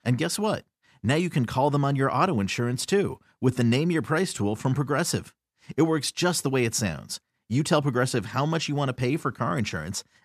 and guess what now you can call them on your auto insurance too with the name your price tool from progressive it works just the way it sounds you tell progressive how much you want to pay for car insurance